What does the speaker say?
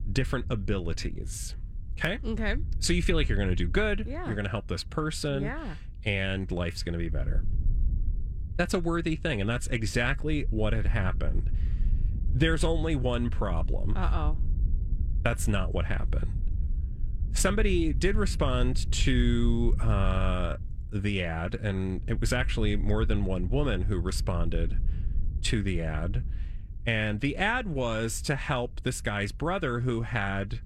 different abilities. Okay, okay, so you feel like you're gonna do good, yeah. you're gonna help this person, yeah, and life's gonna be better. That's a worthy thing, and that's exactly what had happened. There's only one problem, uh-oh, that's not what happened. Somebody did respond to uh, the ad, and it was actually more than one woman who responded to the ad, and the ad was to help this guy's brother who had...